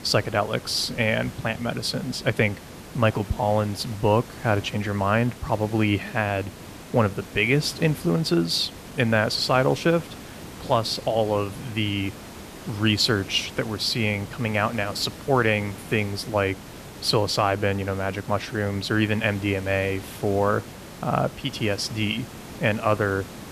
psychedelics and plant medicines. I think Michael Pollan's book, How to Change Your Mind, probably had one of the biggest influences in that societal shift, plus all of the research that we're seeing coming out now supporting things like. Psilocybin, you know, magic mushrooms, or even MDMA for uh, PTSD and other